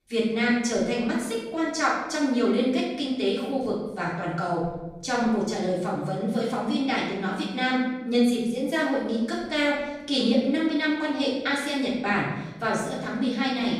Việt Nam trở thành mắt xích quan trọng trong nhiều liên kết kinh tế khu vực và toàn cầu. Trong cuộc trả lời phỏng vấn với phóng viên Đài tiếng nói Việt Nam nhân dịp diễn ra hội nghị cấp cao kỷ niệm 50 năm quan hệ ASEAN Nhật Bản vào giữa tháng 12 này